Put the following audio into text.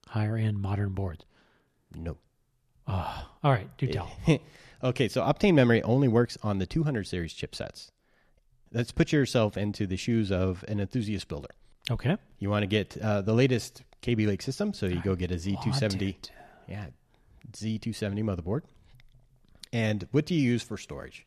higher end modern boards no oh. all right do tell okay so optane memory only works on the 200 series chipsets let's put yourself into the shoes of an enthusiast builder okay you want to get uh, the latest KB Lake system, so you go get a Z270. Yeah, Z270 motherboard. And what do you use for storage?